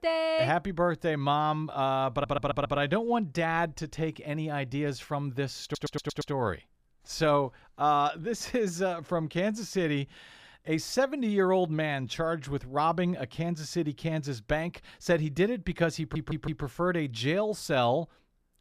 happy birthday mom uh, but i don't want dad to take any ideas from this story so uh, this is uh, from kansas city a 70-year-old man charged with robbing a kansas city kansas bank said he did it because he preferred a jail cell